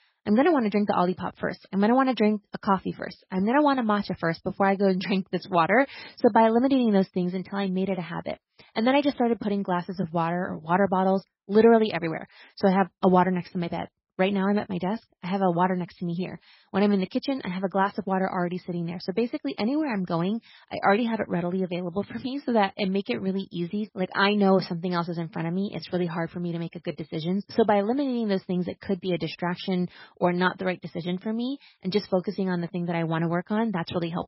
I'm gonna want to drink the olipop first. I'm gonna wanna drink a coffee first. I'm gonna want a matcha first before I go and drink this water. So by eliminating those things until I made it a habit. And then I just started putting glasses of water or water bottles literally everywhere. So I have a water next to my bed. Right now, I'm at my desk. I have a water next to me here. When I'm in the kitchen, I have a glass of water already sitting there. So basically, anywhere I'm going, I already have it readily available for me, so that it make it really easy. Like I know if something else is in front of me, it's really hard for me to make a good decision. So by eliminating those things that could be a distraction or not the right decision for me, and just focusing on the thing that I want to work on, that's really